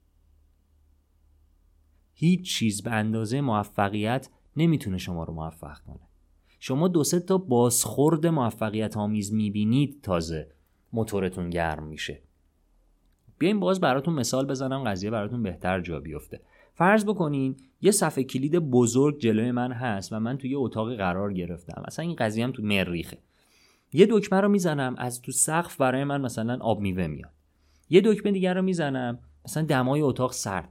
هیچ چیز به اندازه موفقیت نمیتونه شما رو موفق کنه شما دو سه تا بازخورد موفقیت آمیز میبینید تازه موتورتون گرم میشه بیاین باز براتون مثال بزنم قضیه براتون بهتر جا بیفته فرض بکنین یه صفحه کلید بزرگ جلوی من هست و من توی یه اتاق قرار گرفتم اصلا این قضیه هم تو مریخه یه دکمه رو میزنم از تو سقف برای من مثلا آب میوه میاد یه دکمه دیگر رو میزنم اصن دمای اتاق سرد